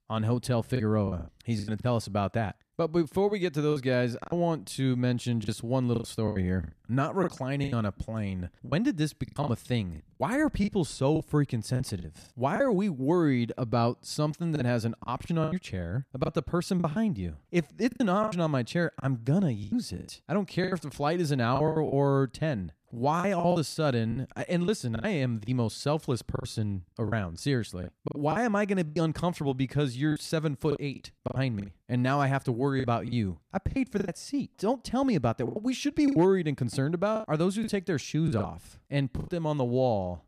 on Hotel Figueroa. He's going to tell us about that. But before we get to those guys, I want to mention just one little story here. Not reclining on a plane. When did this become a thing? Why are people so freaking sensitive? Why are we worried about something that has an option on your chair, about the person behind you? If it's an option on my chair, I'm gonna use it. I don't care if the flight is an hour or 10. Why all of a sudden, and listen, I am the most selfless person around, seriously. But why am I gonna be uncomfortable because you're seven foot eight behind me and now I have to worry about you? I paid for that seat. Don't tell me about that. What we should be worried and concerned about are those who take their shoes off and put them on the wall.